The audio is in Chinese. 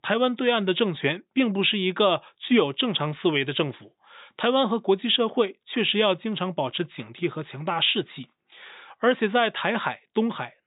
台湾对岸的政权并不是一个具有正常思维的政府，台湾和国际社会确实要经常保持警惕和强大士气。而且在台海、东海